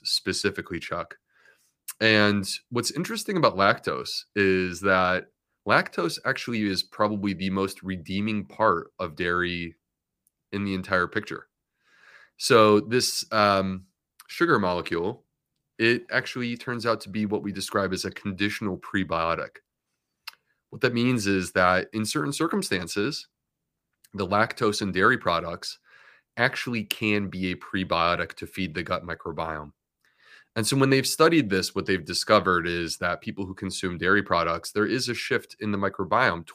specifically chuck and what's interesting about lactose is that lactose actually is probably the most redeeming part of dairy in the entire picture so this um, sugar molecule it actually turns out to be what we describe as a conditional prebiotic what that means is that in certain circumstances the lactose in dairy products actually can be a prebiotic to feed the gut microbiome. And so when they've studied this what they've discovered is that people who consume dairy products there is a shift in the microbiome